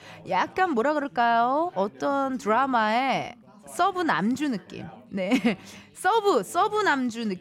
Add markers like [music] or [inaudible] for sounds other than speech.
약간 뭐라 그럴까요 어떤 드라마에 서브 남주 느낌 네 [laughs] 서브 서브 남주